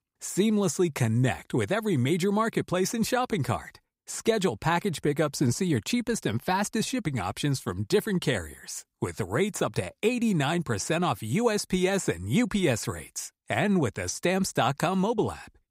seamlessly connect with every major marketplace and shopping cart. Schedule package pickups and see your cheapest and fastest shipping options from different carriers, with rates up to 89% off USPS and UPS rates. And with the Stamps.com mobile app,